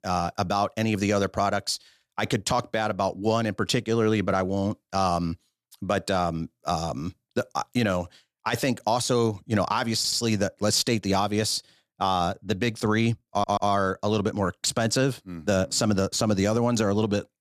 uh about any of the other products. I could talk bad about one in particularly, but I won't. Um but um um the, uh, you know, I think also, you know, obviously that let's state the obvious. Uh the big 3 are a little bit more expensive. Mm-hmm. The some of the some of the other ones are a little bit